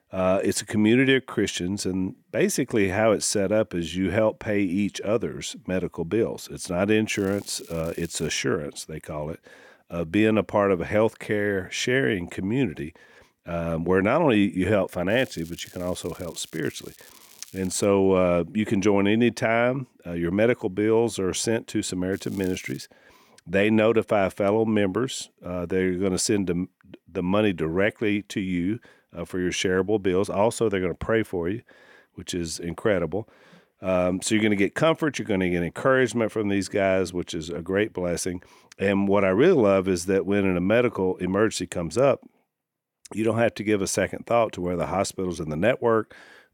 Uh, it's a community of Christians, and basically how it's set up is you help pay each other's medical bills. It's not insurance; uh, it's assurance. They call it uh, being a part of a health care sharing community, uh, where not only you help financially, but you can also help spiritually. And so uh, you can join anytime. Uh, your medical bills are sent to Samaritan Ministries. They notify fellow members. Uh, they're going to send them the money directly to you uh, for your shareable bills. Also, they're going to pray for you, which is incredible. Um, so you're going to get comfort, you're going to get encouragement from these guys, which is a great blessing. And what I really love is that when in a medical emergency comes up, you don't have to give a second thought to where the hospital's in the network